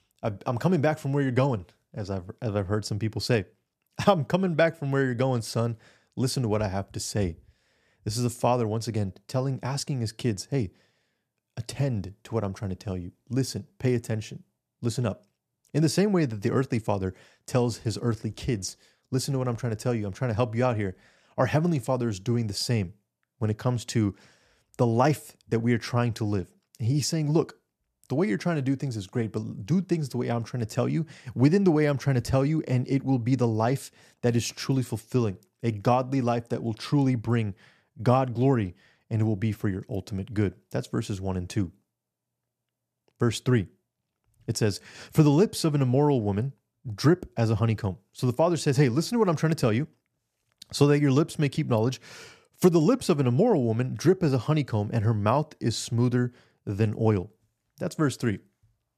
I'm coming back from where you're going, as I've as I've heard some people say. I'm coming back from where you're going, son. Listen to what I have to say. This is a father once again telling, asking his kids, hey, attend to what I'm trying to tell you. Listen, pay attention, listen up. In the same way that the earthly father tells his earthly kids, listen to what I'm trying to tell you, I'm trying to help you out here. Our heavenly father is doing the same when it comes to the life that we are trying to live. He's saying, look, the way you're trying to do things is great, but do things the way I'm trying to tell you, within the way I'm trying to tell you, and it will be the life that is truly fulfilling, a godly life that will truly bring God glory, and it will be for your ultimate good. That's verses one and two. Verse three, it says, For the lips of an immoral woman drip as a honeycomb. So the father says, Hey, listen to what I'm trying to tell you, so that your lips may keep knowledge. For the lips of an immoral woman drip as a honeycomb, and her mouth is smoother than oil. That's verse three.